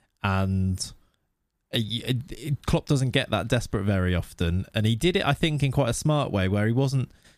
and it, it, it, Klopp doesn't get that desperate very often, and he did it I think in quite a smart way where he wasn't